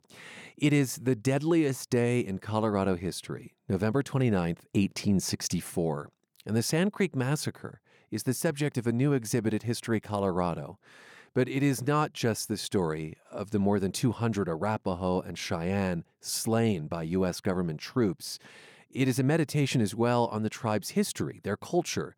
It is the deadliest day in Colorado history, November 29, 1864, and the Sand Creek Massacre is the subject of a new exhibit at history colorado but it is not just the story of the more than 200 arapaho and cheyenne slain by u.s government troops it is a meditation as well on the tribe's history their culture